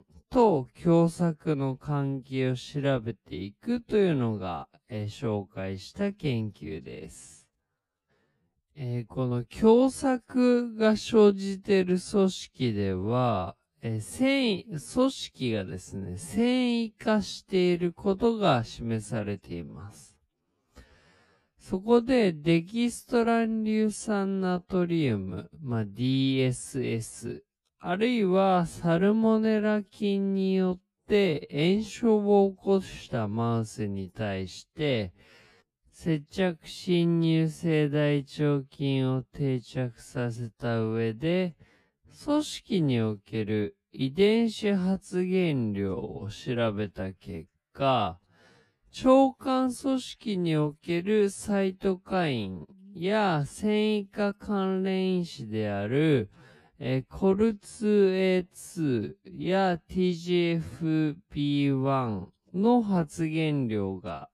と狭窄の関係を調べていくというのが、えー、紹介した研究です、えー、この狭窄が生じている組織では、えー、組織がですね繊維化していることが示されていますそこでデキストラン硫酸ナトリウム、まあ、DSS あるいはサルモネラ菌によって炎症を起こしたマウスに対して接着侵入性大腸菌を定着させた上で組織における遺伝子発現量を調べた結果腸管組織におけるサイトカインや繊維化関連因子であるコルツー a 2や TGFB1 の発現量が